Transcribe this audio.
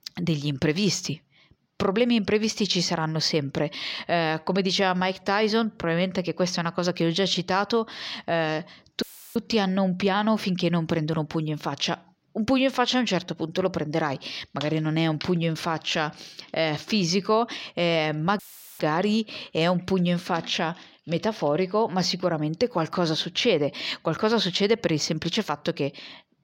degli imprevisti problemi imprevisti ci saranno sempre eh, come diceva Mike Tyson probabilmente che questa è una cosa che ho già citato eh, tutti hanno un piano finché non prendono un pugno in faccia un pugno in faccia a un certo punto lo prenderai magari non è un pugno in faccia eh, fisico eh, magari è un pugno in faccia Metaforico, ma sicuramente qualcosa succede. Qualcosa succede per il semplice fatto che